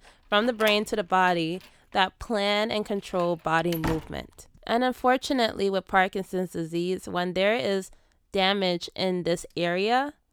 from the brain to the body that plan and control body movement. And unfortunately with Parkinson's disease, when there is damage in this area,